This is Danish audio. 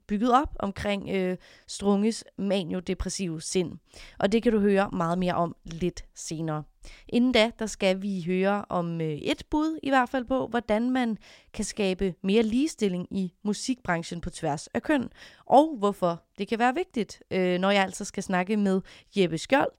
bygget op omkring øh, Strunges maniodepressive sind, og det kan du høre meget mere om lidt senere. Inden da, der skal vi høre om øh, et bud i hvert fald på, hvordan man kan skabe mere ligestilling i musikbranchen på tværs af køn. Og hvorfor det kan være vigtigt, øh, når jeg altså skal snakke med Jeppe Skjold,